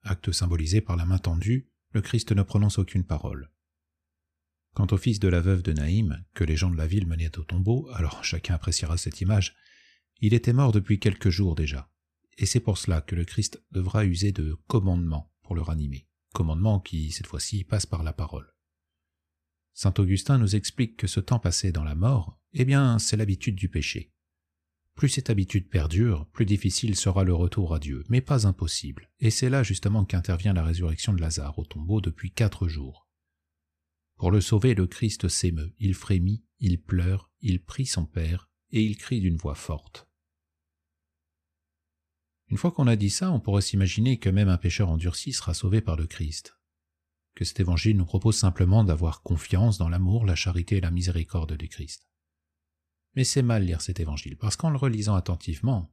acte symbolisé par la main tendue, le Christ ne prononce aucune parole. Quant au fils de la veuve de Naïm, que les gens de la ville menaient au tombeau, alors chacun appréciera cette image, il était mort depuis quelques jours déjà. Et c'est pour cela que le Christ devra user de commandement pour le ranimer. Commandement qui, cette fois-ci, passe par la parole. Saint Augustin nous explique que ce temps passé dans la mort, eh bien, c'est l'habitude du péché. Plus cette habitude perdure, plus difficile sera le retour à Dieu, mais pas impossible. Et c'est là justement qu'intervient la résurrection de Lazare au tombeau depuis quatre jours. Pour le sauver, le Christ s'émeut, il frémit, il pleure, il prie son Père et il crie d'une voix forte. Une fois qu'on a dit ça, on pourrait s'imaginer que même un pécheur endurci sera sauvé par le Christ. Que cet évangile nous propose simplement d'avoir confiance dans l'amour, la charité et la miséricorde du Christ. Mais c'est mal lire cet évangile, parce qu'en le relisant attentivement,